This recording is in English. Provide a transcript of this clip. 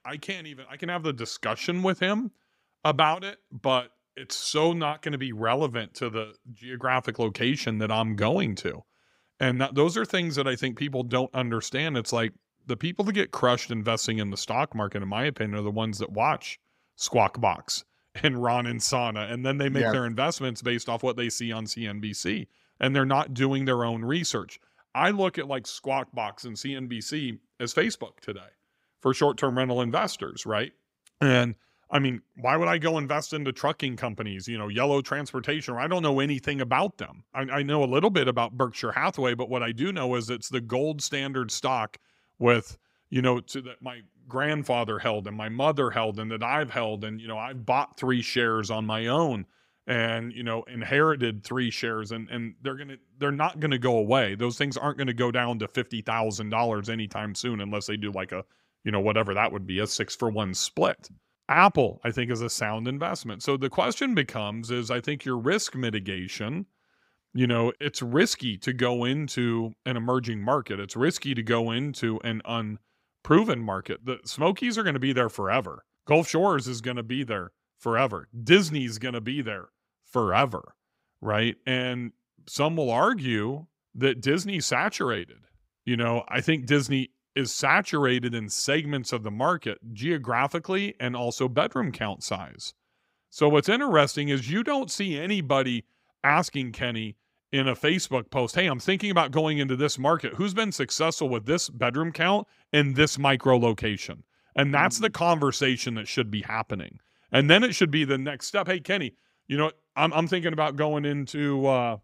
I can't even, I can have the discussion with him about it, but it's so not going to be relevant to the geographic location that I'm going to. And that, those are things that I think people don't understand. It's like the people that get crushed investing in the stock market, in my opinion, are the ones that watch Squawk Box and ron and sana and then they make yes. their investments based off what they see on cnbc and they're not doing their own research i look at like squawk box and cnbc as facebook today for short-term rental investors right and i mean why would i go invest into trucking companies you know yellow transportation i don't know anything about them I, I know a little bit about berkshire hathaway but what i do know is it's the gold standard stock with you know to that my grandfather held and my mother held and that I've held and you know I've bought 3 shares on my own and you know inherited 3 shares and and they're going to they're not going to go away those things aren't going to go down to $50,000 anytime soon unless they do like a you know whatever that would be a 6 for 1 split apple i think is a sound investment so the question becomes is i think your risk mitigation you know it's risky to go into an emerging market it's risky to go into an un Proven market. The smokies are going to be there forever. Gulf Shores is going to be there forever. Disney's going to be there forever. Right. And some will argue that Disney's saturated. You know, I think Disney is saturated in segments of the market geographically and also bedroom count size. So what's interesting is you don't see anybody asking Kenny. In a Facebook post, hey, I'm thinking about going into this market. Who's been successful with this bedroom count in this micro location? And that's mm. the conversation that should be happening. And then it should be the next step. Hey, Kenny, you know, I'm, I'm thinking about going into